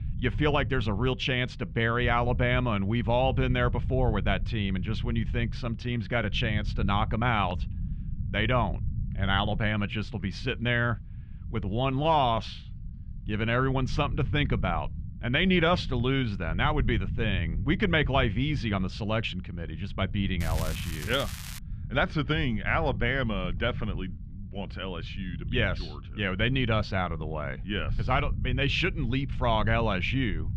you feel like there's a real chance to bury alabama and we've all been there before with that team and just when you think some team's got a chance to knock them out they don't and alabama just will be sitting there with one loss giving everyone something to think about and they need us to lose then. That would be the thing. We could make life easy on the selection committee just by beating LSU. Yeah. And that's the thing. Alabama definitely wants LSU to beat yes. Georgia. Yeah, they need us out of the way. Yes. Because I don't I mean they shouldn't leapfrog LSU